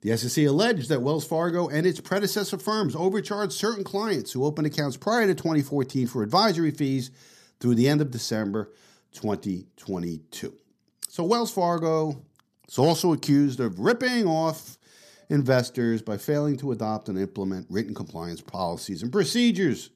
The SEC alleged that Wells Fargo and its predecessor firms overcharged certain clients who opened accounts prior to 2014 for advisory fees through the end of December 2022. So Wells Fargo. It's also accused of ripping off investors by failing to adopt and implement written compliance policies and procedures